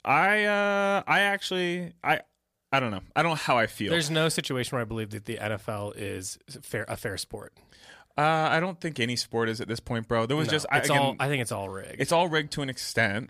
I, I, uh, I actually, I, I don't know. I don't know how I feel. There's no situation where I believe that the NFL is fair, a fair sport. Uh, i don't think any sport is at this point bro there was no, just again, all, i think it's all rigged it's all rigged to an extent